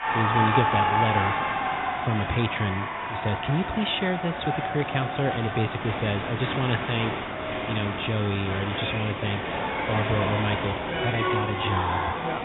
is when you get that letter from a patron says can you please share this with the career counselor and it basically says i just want to thank you know joey or i just want to thank barbara or michael yeah. that i got a job